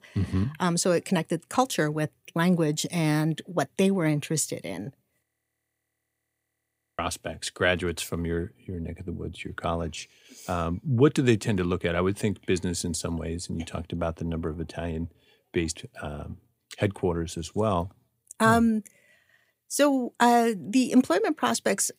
Mm-hmm. Um, so it connected culture with language and what they were interested in. prospects, graduates from your your neck of the woods, your college, um, what do they tend to look at? I would think business in some ways, and you talked about the number of Italian-based um, headquarters as well. Um, yeah. So, uh, the employment prospects